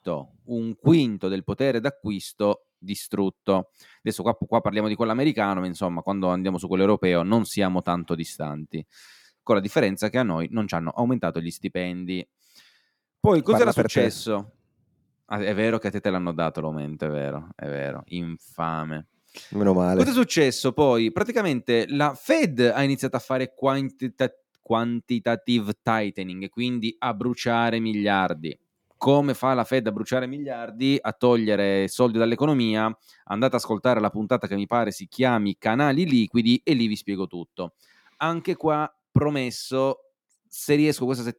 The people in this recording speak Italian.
un quinto del potere d'acquisto distrutto. Adesso, qua, qua parliamo di quello americano, ma insomma, quando andiamo su quello europeo, non siamo tanto distanti. Con la differenza che a noi non ci hanno aumentato gli stipendi. Poi, cosa Parla era successo? Ah, è vero che a te te l'hanno dato l'aumento, è vero, è vero, infame. Cosa è successo poi? Praticamente la Fed ha iniziato a fare quantità. Quantitative tightening, quindi a bruciare miliardi. Come fa la Fed a bruciare miliardi a togliere soldi dall'economia, andate ad ascoltare la puntata che mi pare si chiami Canali Liquidi e lì vi spiego tutto. Anche qua promesso se riesco questa